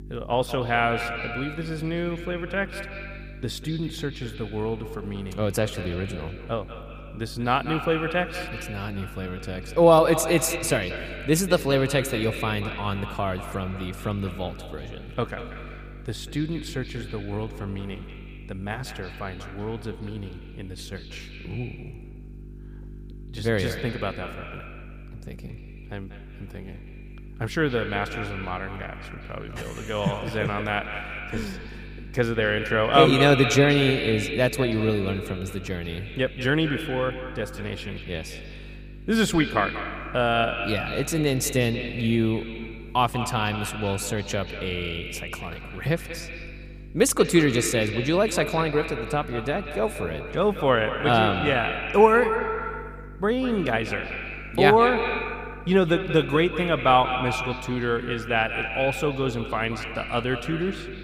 It also has, I believe, this is new flavor text. The student searches the world for meaning. Oh, it's actually the original. Oh, this is not new flavor text. It's not new flavor text. Oh, well, it's it's. Sorry, this is the flavor text that you'll find on the card from the from the vault version. Okay. The student searches the world for meaning. The master finds worlds of meaning in the search. Ooh, just, just think about that for a minute. I'm thinking. I'm I'm thinking. I'm sure the masters of modern guys would probably be able to go all zen on that because of their intro. Yeah, um, you know, the journey is. That's what you really learn from is the journey. Yep, journey before destination. Yes, this is a sweet card. Uh, yeah, it's an instant. You. Oftentimes we'll search up a cyclonic rift. Mystical Tutor just says, Would you like Cyclonic Rift at the top of your deck? Go for it. Go for it. Would um, you? Yeah. Or Brain Geyser. Yeah. Or you know, the the great thing about Mystical Tutor is that it also goes and finds the other tutors.